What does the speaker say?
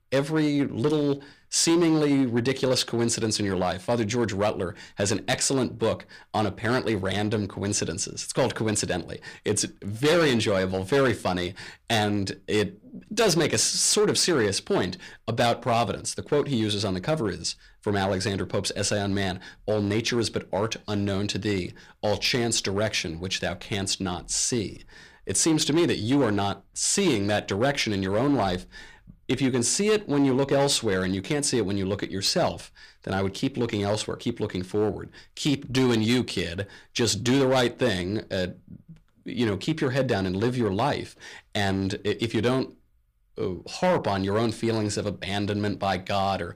every little Seemingly ridiculous coincidence in your life. Father George Rutler has an excellent book on apparently random coincidences. It's called Coincidentally. It's very enjoyable, very funny, and it does make a sort of serious point about providence. The quote he uses on the cover is from Alexander Pope's essay on man All nature is but art unknown to thee, all chance direction which thou canst not see. It seems to me that you are not seeing that direction in your own life if you can see it when you look elsewhere and you can't see it when you look at yourself then i would keep looking elsewhere keep looking forward keep doing you kid just do the right thing uh, you know keep your head down and live your life and if you don't harp on your own feelings of abandonment by god or